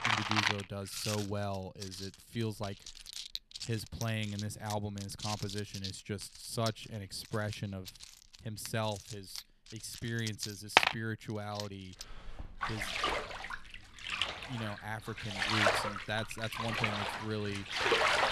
Nduzo Nduzo does so well is it feels like his playing in this album and his composition is just such an expression of himself, his experiences, his spirituality, his, you know, African roots. And that's, that's one thing that's really